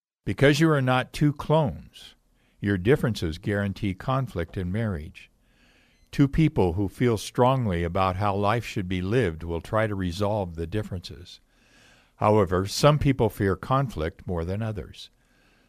Because you are not two clones, your differences guarantee conflict in marriage. Two people who feel strongly about how life should be lived will try to resolve the differences. However, some people fear conflict more than others.